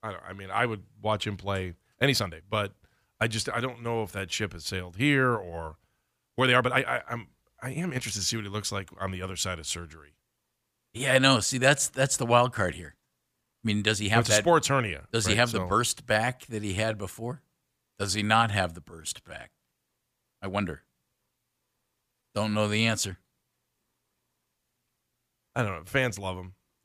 I do I mean, I would watch him play any Sunday, but I just I don't know if that ship has sailed here or where they are. But I, I I'm. I am interested to see what he looks like on the other side of surgery. Yeah, I know. See, that's that's the wild card here. I mean, does he have no, it's that, a sports hernia? Does right? he have so. the burst back that he had before? Does he not have the burst back? I wonder. Don't know the answer. I don't know. Fans love him.